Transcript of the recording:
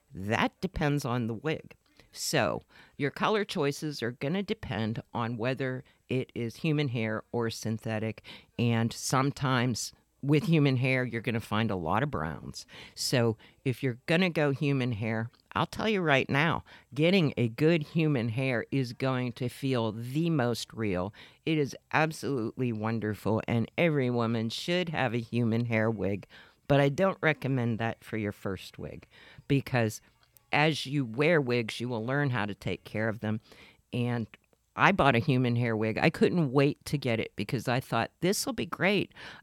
That depends on the wig. So, your color choices are going to depend on whether it is human hair or synthetic, and sometimes with human hair you're going to find a lot of browns. So if you're going to go human hair, I'll tell you right now, getting a good human hair is going to feel the most real. It is absolutely wonderful and every woman should have a human hair wig, but I don't recommend that for your first wig because as you wear wigs, you will learn how to take care of them and i bought a human hair wig i couldn't wait to get it because i thought this will be great